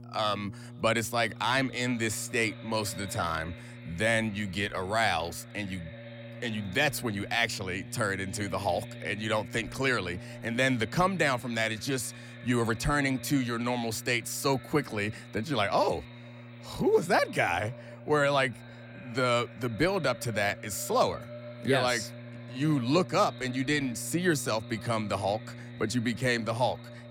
Um, but it's like I'm in this state most of the time. Then you get aroused and you and you that's when you actually turn into the Hulk and you don't think clearly. And then the come down from that is just you are returning to your normal state so quickly that you're like, oh who was that guy where like the the build up to that is slower yeah like you look up and you didn't see yourself become the hulk but you became the hulk